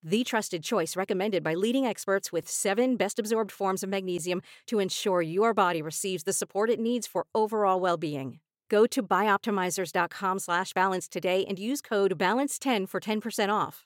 the trusted choice recommended by leading experts with 7 best absorbed forms of magnesium to ensure your body receives the support it needs for overall well-being. Go to biooptimizers.com/balance today and use code BALANCE10 for 10% off.